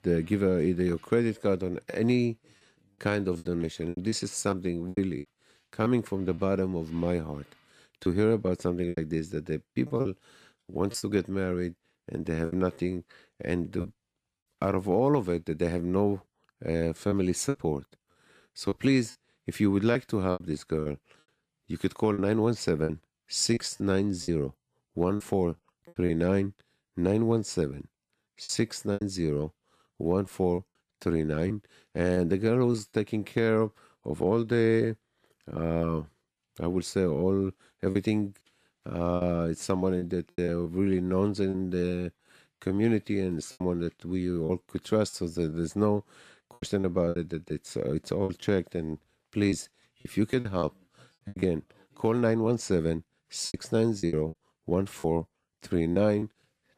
uh, give her either your credit card or any kind of donation. And this is something really coming from the bottom of my heart to hear about something like this. That the people wants to get married and they have nothing, and the, out of all of it, that they have no uh, family support. So please, if you would like to help this girl. You could call nine one seven six nine zero one four three nine nine one seven six nine zero one four three nine, and the girl who's taking care of, of all the, uh, I would say all everything, uh, it's someone that uh, really knows in the community and someone that we all could trust. So there's no question about it that it's uh, it's all checked. And please, if you could help. Again, call 917 690 1439.